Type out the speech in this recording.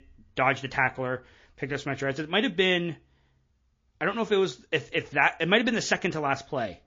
dodged a tackler picked up smelter it might have been i don't know if it was if, if that it might have been the second to last play